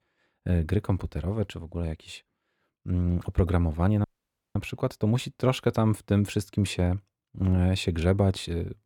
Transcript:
gry komputerowe, czy w ogóle jakieś oprogramowanie na przykład, to musi troszkę tam w tym wszystkim się, się grzebać,